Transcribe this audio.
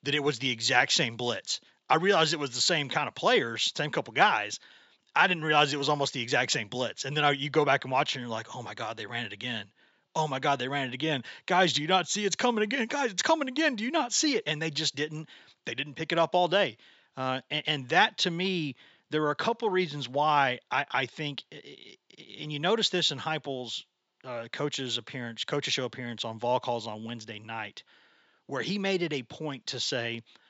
that it was the exact same blitz. I realized it was the same kind of players, same couple guys. I didn't realize it was almost the exact same blitz, and then I, you go back and watch it, and you're like, "Oh my god, they ran it again! Oh my god, they ran it again! Guys, do you not see it? it's coming again? Guys, it's coming again! Do you not see it?" And they just didn't, they didn't pick it up all day, uh, and, and that to me, there are a couple of reasons why I, I think, and you notice this in Heupel's uh, coaches' appearance, coaches' show appearance on vol calls on Wednesday night, where he made it a point to say,